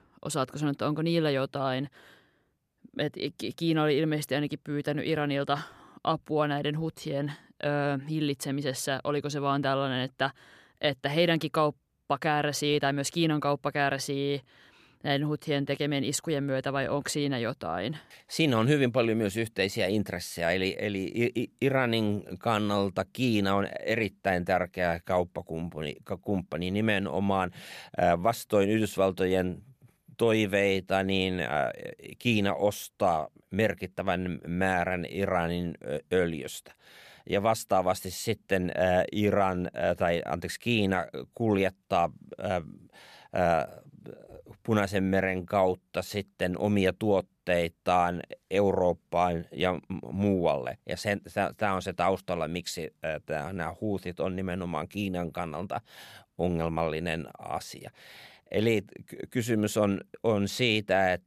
Osaatko sanoa, että onko niillä jotain? Et Kiina oli ilmeisesti ainakin pyytänyt Iranilta apua näiden Huttien hillitsemisessä. Oliko se vaan tällainen, että, että heidänkin kauppa kärsii tai myös Kiinan kauppa kärsii? Näin Huttien tekemien iskujen myötä vai onko siinä jotain? Siinä on hyvin paljon myös yhteisiä intressejä. Eli, eli Iranin kannalta Kiina on erittäin tärkeä kauppakumppani. Nimenomaan vastoin Yhdysvaltojen toiveita, niin Kiina ostaa merkittävän määrän Iranin öljystä. Ja vastaavasti sitten Iran, tai anteeksi, Kiina kuljettaa Punaisen meren kautta sitten omia tuotteitaan Eurooppaan ja muualle. Ja tämä on se taustalla, miksi nämä huutit on nimenomaan Kiinan kannalta ongelmallinen asia. Eli kysymys on, on siitä,